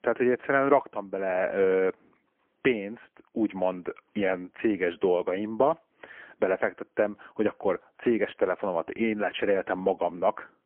Tehát, hogy egyszerűen raktam bele ö, pénzt, úgymond ilyen céges dolgaimba, belefektettem, hogy akkor céges telefonomat én lecseréltem magamnak,